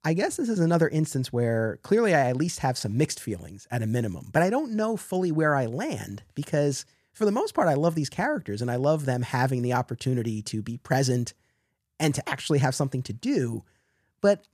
i guess this is another instance where clearly i at least have some mixed feelings at a minimum but i don't know fully where i land because for the most part i love these characters and i love them having the opportunity to be present and to actually have something to do but